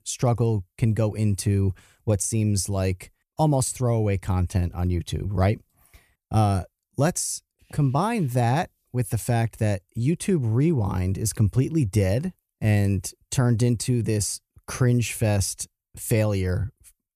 struggle can go into what seems like almost throwaway content on YouTube, right? Uh, let's combine that with the fact that YouTube Rewind is completely dead and turned into this. Cringe Fest failure